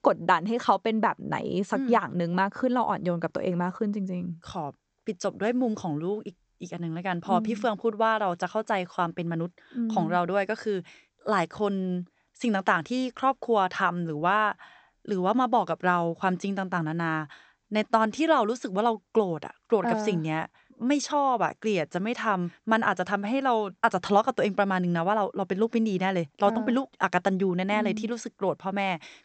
กดดันให้เขาเป็นแบบไหนสักอย่างหนึ่งมากขึ้นเราอ่อนโยนกับตัวเองมากขึ้นจริงๆขอบปิดจบด้วยมุมของลูกอีกอีกอันหนึ่งละกันพอพี่เฟื่องพูดว่าเราจะเข้าใจความเป็นมนุษย์ของเราด้วยก็คือหลายคนสิ่งต่างๆที่ครอบครัวทําหรือว่าหรือว่ามาบอกกับเราความจริงต่างๆนานาในตอนที่เรารู้สึกว่าเราโกรธอ่ะโกรธกับสิ่งเนี้ยไม่ชอบอะเกลียดจะไม่ทํามันอาจจะทําให้เราอาจจะทะเลาะกับตัวเองประมาณหนึ่งนะว่าเราเราเป็นลูกไม่ดีแน่เลยเราต้องเป็นลูกอากตันยูแน่ๆเลยที่รู้สึกโกรธพ่อแม